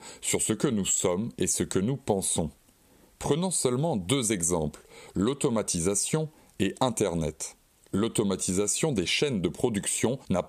sur ce que nous sommes et ce que nous pensons. Prenons seulement deux exemples l'automatisation et Internet. L'automatisation des chaînes de production n'a